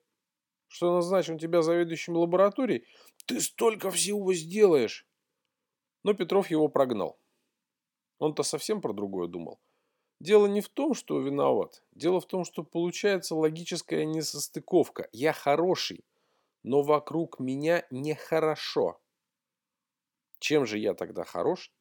что назначен тебя заведующим лабораторией. Ты столько всего сделаешь. Но Петров его прогнал. Он-то совсем про другое думал. Дело не в том, что виноват. Дело в том, что получается логическая несостыковка. Я хороший, но вокруг меня нехорошо. Чем же я тогда хорош